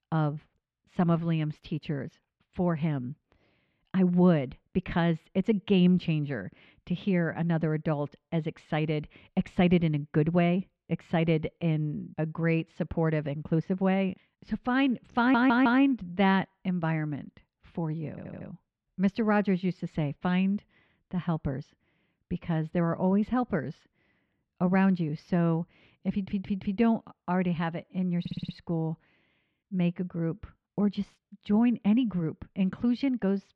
of some of liam's teachers for him i would because it's a game changer to hear another adult as excited excited in a good way excited in a great supportive inclusive way so find find that environment for you mr rogers used to say find the helpers because there are always helpers around you so if you don't already have it in your school make a group or just join any group. Inclusion goes